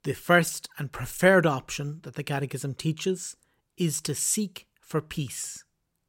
The first and preferred option that the Catechism teaches is to seek for peace.